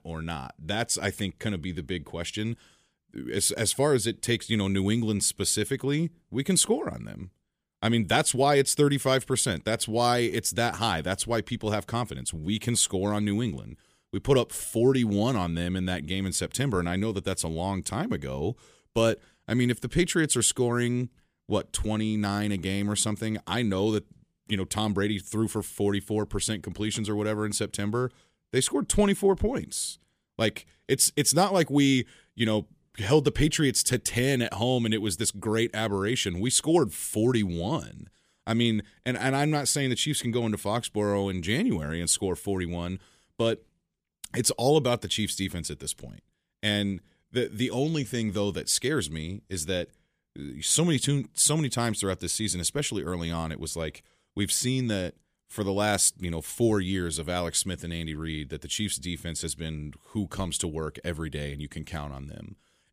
or not. That's I think going to be the big question. As as far as it takes, you know, New England specifically, we can score on them. I mean, that's why it's thirty five percent. That's why it's that high. That's why people have confidence. We can score on New England we put up 41 on them in that game in September and I know that that's a long time ago but I mean if the Patriots are scoring what 29 a game or something I know that you know Tom Brady threw for 44% completions or whatever in September they scored 24 points like it's it's not like we you know held the Patriots to 10 at home and it was this great aberration we scored 41 I mean and and I'm not saying the Chiefs can go into Foxborough in January and score 41 but it's all about the Chiefs defense at this point. And the the only thing though that scares me is that so many so many times throughout this season, especially early on, it was like we've seen that for the last, you know, 4 years of Alex Smith and Andy Reid that the Chiefs defense has been who comes to work every day and you can count on them.